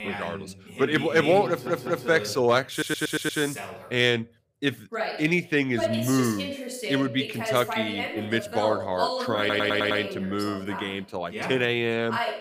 regardless. But it, it won't affect selection. And if anything is moved, it would be Kentucky and Mitch Barnhart trying to move the game to like ten a.m.